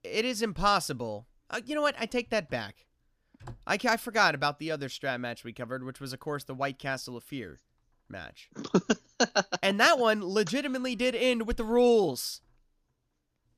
it is impossible uh, you know what i take that back I, I forgot about the other strat match we covered which was of course the white castle of fear match and that one legitimately did end with the rules